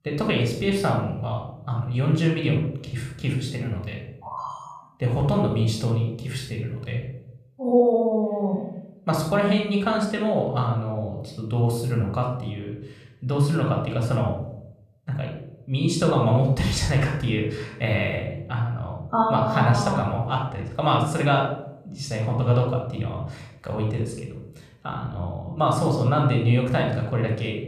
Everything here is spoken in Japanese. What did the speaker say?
で特に SPF さんはあの40ミリオン寄付,寄付してるので,でほとんど民主党に寄付してるのでお、まあ、そこら辺に関してもあのちょっとどうするのかっていうどうするのかっていうかそのなんか民主党が守ってるんじゃないかっていう、ええー、あの、まあ話とかもあったりとか、まあそれが実際本当かどうかっていうのはお置いてですけど、あの、まあそうそうなんでニューヨークタイムズがこれだけ